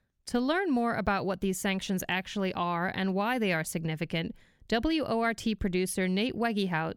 To learn more about what these sanctions actually are and why they are significant, WORT producer Nate Wegehout